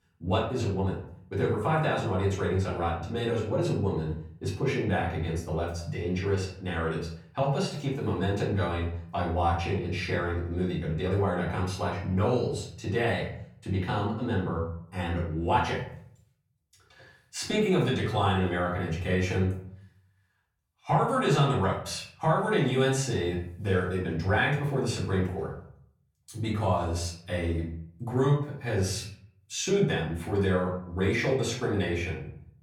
What Is a Woman? With over 5000 audience ratings on Rotten Tomatoes, What Is a Woman is pushing back against the left's dangerous narratives. Help us to keep the momentum going by watching and sharing the movie. Go to dailywire.com/noles today to become a member and watch it. Speaking of the decline in American education, Harvard is on the ropes harvard and unc they've been dragged before the supreme court because a group has sued them for their racial discrimination